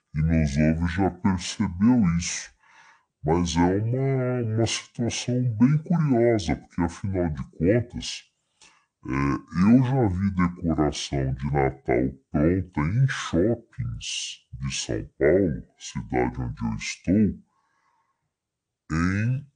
e nos ouve já percebeu isso mas é uma, uma situação bem curiosa porque afinal de contas é, eu já vi decoração de Natal pronta em shoppings de São Paulo cidade onde eu estou em